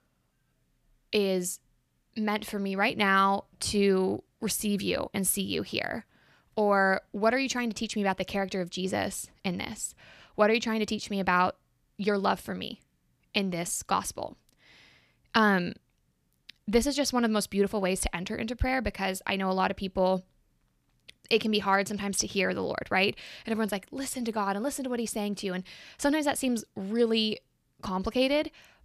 is meant for me right now to receive you and see you here? Or, what are you trying to teach me about the character of Jesus in this? What are you trying to teach me about your love for me in this gospel? Um, this is just one of the most beautiful ways to enter into prayer because I know a lot of people, it can be hard sometimes to hear the Lord, right? And everyone's like, listen to God and listen to what he's saying to you. And sometimes that seems really complicated.